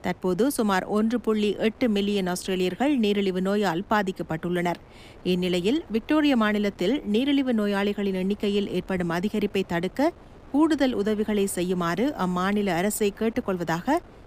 தற்போது சுமார் ஒன்று புள்ளி எட்டு மில்லியன் ஆஸ்திரேலியர்கள் நீரிழிவு நோயால் பாதிக்கப்பட்டுள்ளனர் இந்நிலையில் விக்டோரிய மாநிலத்தில் நீரிழிவு நோயாளிகளின் எண்ணிக்கையில் ஏற்படும் அதிகரிப்பை தடுக்க கூடுதல் உதவிகளை செய்யுமாறு அம்மாநில அரசை கேட்டுக் கொள்வதாக